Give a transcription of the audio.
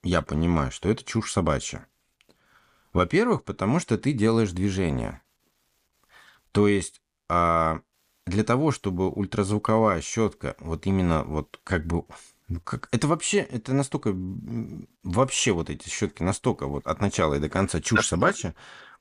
я понимаю, что это чушь собачья. Во-первых, потому что ты делаешь движение. то есть для того, чтобы ультразвуковая щетка, вот именно вот как бы, как, это вообще, это настолько вообще вот эти щетки настолько вот от начала и до конца чушь собачья,